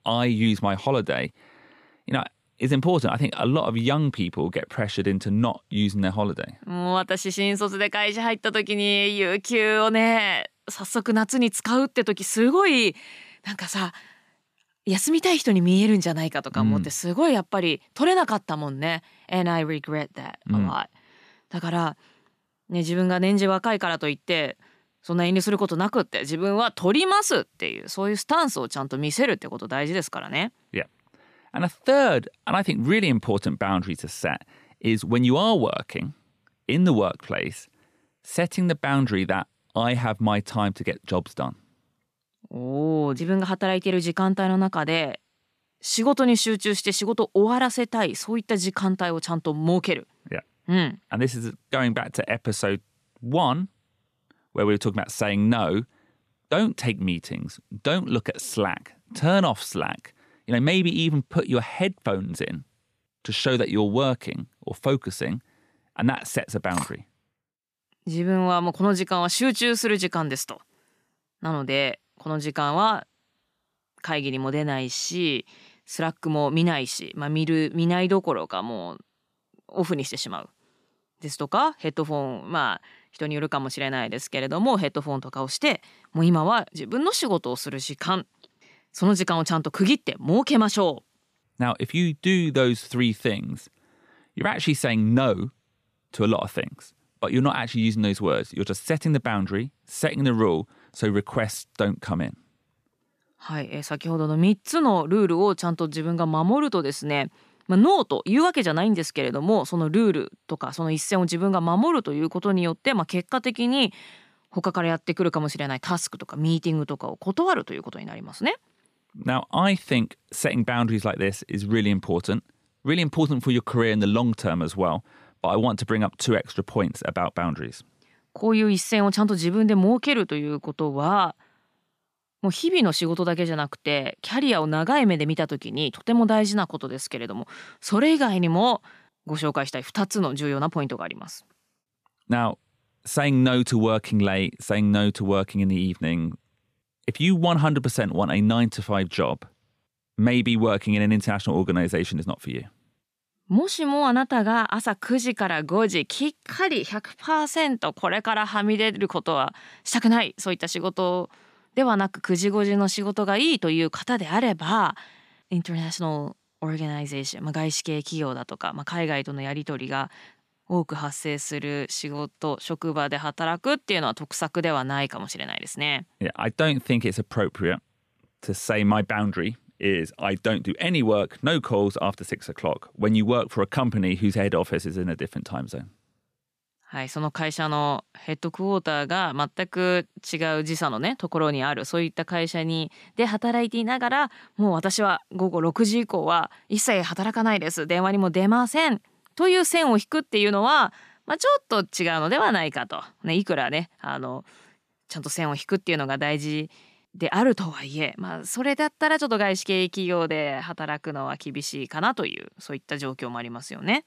I use my holiday, you know is important. I think a lot of young people get pressured into not using their holiday so. 休みたい人に見えるんじゃないかとか思って、mm. すごいやっぱり取れなかったもんね and I regret that a l o、mm. だからね自分が年次若いからといってそんな遠慮することなくって自分は取りますっていうそういうスタンスをちゃんと見せるってこと大事ですからね、yeah. and a third and I think really important boundary to set is when you are working in the workplace setting the boundary that I have my time to get jobs done お自分が働いている時間帯の中で仕事に集中して仕事を終わらせたいそういった時間帯をちゃんと設ける。自分はもうこの時間は集中する時間ですと。なので。この時間は会議にも出ないし、スラックも見ないし、まあ、見,る見ないどころかもうオフにしてしまう。ですとか、ヘッドフォン、まあ、人によるかもしれないですけれども、ヘッドフォンとかをして、もう今は自分の仕事をする時間、その時間をちゃんと区切って設けましょう。Now, if you do those three things, you're actually saying no to a lot of things, but you're not actually using those words. You're just setting the boundary, setting the rule, So、requests come in. はい、え、先ほどの三つのルールをちゃんと自分が守るとですね、まあノーというわけじゃないんですけれども、そのルールとかその一線を自分が守るということによって、まあ結果的に他からやってくるかもしれないタスクとかミーティングとかを断るということになりますね。Now I think setting boundaries like this is really important、really important for your career in the long term as well, but I want to bring up two extra points about boundaries. こういう一線をちゃんと自分で設けるということはもう日々の仕事だけじゃなくてキャリアを長い目で見たときにとても大事なことですけれどもそれ以外にもご紹介したい2つの重要なポイントがあります。Now saying no to working late, saying no to working in the evening, if you 100% want a nine to five job, maybe working in an international organization is not for you. もしもあなたが朝9時から5時きっかり100%これからはみ出ることはしたくないそういった仕事ではなく9時5時の仕事がいいという方であればインターナショナルオーガナイゼーション、まあ、外資系企業だとか、まあ、海外とのやり取りが多く発生する仕事職場で働くっていうのは得策ではないかもしれないですね。Yeah, I don't think it's appropriate to say my boundary. はいその会社のヘッドクォーターが全く違う時差のねところにあるそういった会社にで働いていながらもう私は午後6時以降は一切働かないです電話にも出ませんという線を引くっていうのは、まあ、ちょっと違うのではないかとねいくらねあのちゃんと線を引くっていうのが大事でああるとはいえ、まあ、それまだからといってじゃあ24